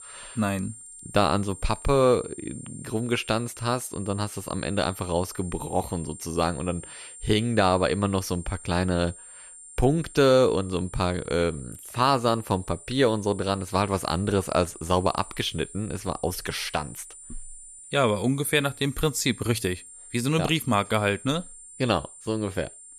Nein. Da an so Pappe rumgestanzt hast und dann hast du es am Ende einfach rausgebrochen sozusagen und dann hingen da aber immer noch so ein paar kleine Punkte und so ein paar ähm, Fasern vom Papier und so dran. Das war halt was anderes als sauber abgeschnitten, es war ausgestanzt. Ja, aber ungefähr nach dem Prinzip, richtig. So eine ja. Briefmarke halt, ne? Genau, so ungefähr.